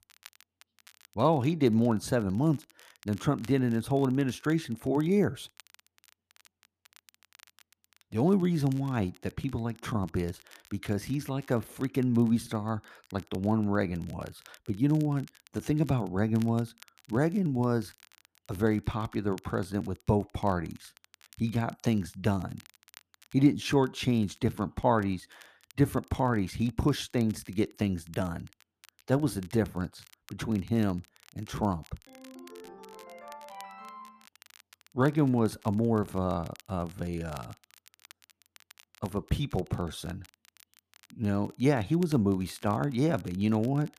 well, he did more than seven months than trump did in his whole administration four years. The only reason why that people like Trump is because he's like a freaking movie star, like the one Reagan was. But you know what? The thing about Reagan was, Reagan was a very popular president with both parties. He got things done. He didn't shortchange different parties, different parties. He pushed things to get things done. That was the difference between him and Trump. Reagan was a more of a of a uh, of a people person. You know, yeah, he was a movie star. Yeah, but you know what?